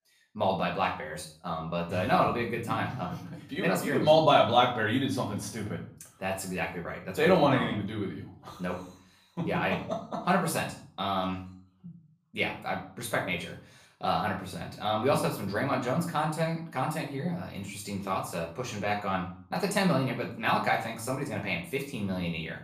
Mauled by black bears, um. But uh, no, it'll be a good time. Uh, if you, if you get mauled so. by a black bear, you did something stupid. That's exactly right. That's they what don't I want anything to that. do with you. Nope. Yeah, I hundred percent. Um. Yeah, I respect nature, hundred uh, percent. Um. We also have some Draymond Jones content content here. Uh, interesting thoughts. Uh, pushing back on not the ten million here, but Malachi thinks somebody's gonna pay him fifteen million a year.